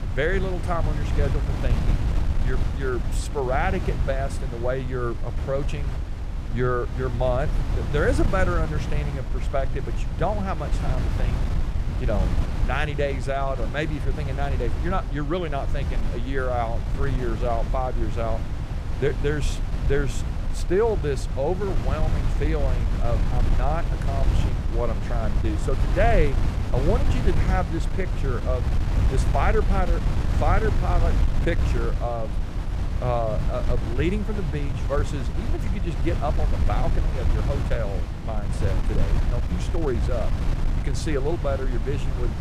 very little time on your schedule for thinking. You're you're sporadic at best in the way you're approaching. Your, your month, there is a better understanding of perspective, but you don't have much time to think. You know, ninety days out, or maybe if you're thinking ninety days, you're not. You're really not thinking a year out, three years out, five years out. There, there's there's still this overwhelming feeling of I'm not accomplishing what I'm trying to do. So today, I wanted you to have this picture of this fighter pilot fighter pilot picture of. Uh, of leading from the beach versus even if you could just get up on the balcony of your hotel mindset today you know a few stories up you can see a little better your vision would